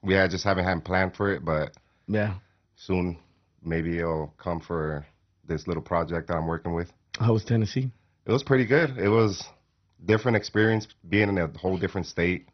we had just haven't had a plan for it, but yeah, soon maybe it'll come for this little project that I'm working with. I was Tennessee. It was pretty good. It was different experience being in a whole different state.